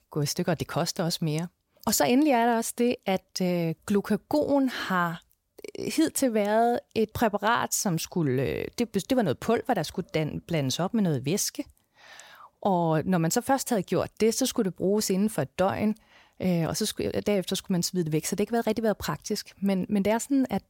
gå i stykker, og det koster også mere. Og så endelig er der også det at glukagon har hed til været et præparat, som skulle, det, det var noget pulver, der skulle blandes op med noget væske. Og når man så først havde gjort det, så skulle det bruges inden for et døgn, og så skulle, derefter skulle man svidde det væk, så det kan ikke været rigtig praktisk. Men, men det er sådan, at